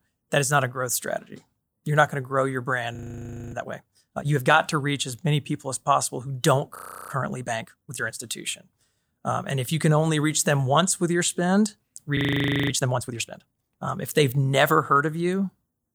That is not a growth strategy. You're not going to grow your brand that way. Uh, you have got to reach as many people as possible who don't currently bank with your institution. Um, and if you can only reach them once with your spend, reach them once with your spend. Um, if they've never heard of you,